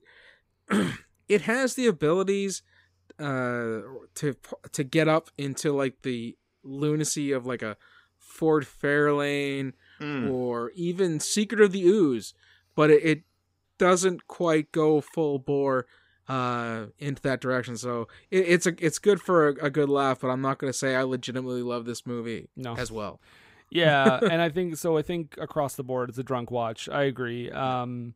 it has the abilities uh to to get up into like the lunacy of like a ford fairlane. Mm. Or even Secret of the Ooze, but it, it doesn't quite go full bore uh, into that direction. So it, it's a, it's good for a, a good laugh, but I'm not going to say I legitimately love this movie no. as well. Yeah, and I think so. I think across the board, it's a drunk watch. I agree. Um,